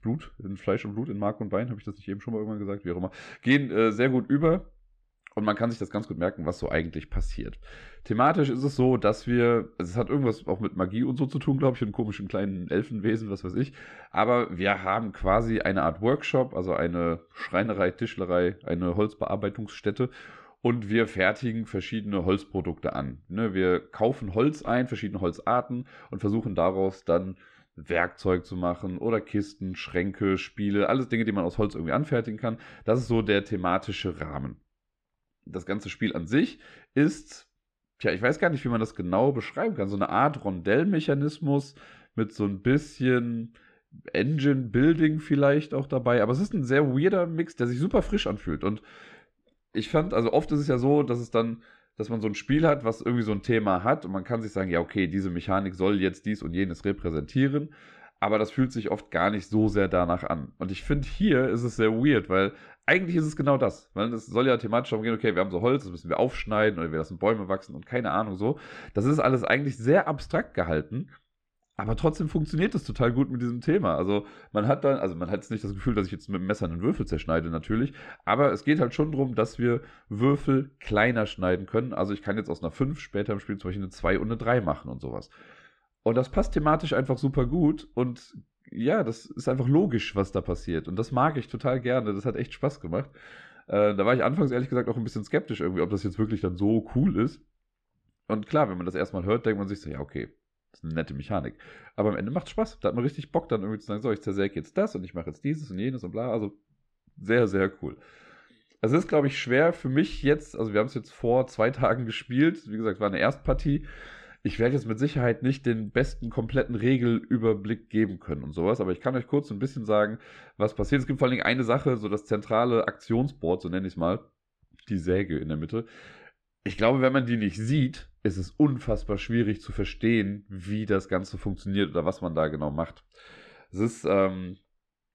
in Fleisch und Blut, in Mark und Bein. habe ich das nicht eben schon mal irgendwann gesagt? Wie auch immer gehen äh, sehr gut über und man kann sich das ganz gut merken, was so eigentlich passiert. Thematisch ist es so, dass wir, also es hat irgendwas auch mit Magie und so zu tun, glaube ich, einen komischen kleinen Elfenwesen, was weiß ich. Aber wir haben quasi eine Art Workshop, also eine Schreinerei, Tischlerei, eine Holzbearbeitungsstätte und wir fertigen verschiedene Holzprodukte an, wir kaufen Holz ein, verschiedene Holzarten und versuchen daraus dann Werkzeug zu machen oder Kisten, Schränke, Spiele, alles Dinge, die man aus Holz irgendwie anfertigen kann. Das ist so der thematische Rahmen. Das ganze Spiel an sich ist ja, ich weiß gar nicht, wie man das genau beschreiben kann, so eine Art Rondellmechanismus mit so ein bisschen Engine Building vielleicht auch dabei, aber es ist ein sehr weirder Mix, der sich super frisch anfühlt und ich fand, also oft ist es ja so, dass es dann, dass man so ein Spiel hat, was irgendwie so ein Thema hat und man kann sich sagen, ja, okay, diese Mechanik soll jetzt dies und jenes repräsentieren, aber das fühlt sich oft gar nicht so sehr danach an. Und ich finde, hier ist es sehr weird, weil eigentlich ist es genau das, weil es soll ja thematisch darum gehen, okay, wir haben so Holz, das müssen wir aufschneiden oder wir lassen Bäume wachsen und keine Ahnung so. Das ist alles eigentlich sehr abstrakt gehalten. Aber trotzdem funktioniert das total gut mit diesem Thema. Also, man hat dann, also man hat jetzt nicht das Gefühl, dass ich jetzt mit dem Messer einen Würfel zerschneide, natürlich. Aber es geht halt schon drum, dass wir Würfel kleiner schneiden können. Also, ich kann jetzt aus einer 5 später im Spiel zum Beispiel eine 2 und eine 3 machen und sowas. Und das passt thematisch einfach super gut. Und ja, das ist einfach logisch, was da passiert. Und das mag ich total gerne. Das hat echt Spaß gemacht. Äh, da war ich anfangs ehrlich gesagt auch ein bisschen skeptisch irgendwie, ob das jetzt wirklich dann so cool ist. Und klar, wenn man das erstmal hört, denkt man sich so, ja, okay. Das ist eine nette Mechanik. Aber am Ende macht es Spaß. Da hat man richtig Bock, dann irgendwie zu sagen: so, ich zersäge jetzt das und ich mache jetzt dieses und jenes und bla. Also sehr, sehr cool. Es ist, glaube ich, schwer für mich jetzt, also wir haben es jetzt vor zwei Tagen gespielt. Wie gesagt, war eine Erstpartie. Ich werde jetzt mit Sicherheit nicht den besten kompletten Regelüberblick geben können und sowas, aber ich kann euch kurz ein bisschen sagen, was passiert. Es gibt vor allen Dingen eine Sache: so das zentrale Aktionsboard, so nenne ich es mal, die Säge in der Mitte. Ich glaube, wenn man die nicht sieht, ist es unfassbar schwierig zu verstehen, wie das Ganze funktioniert oder was man da genau macht. Es ist, ähm,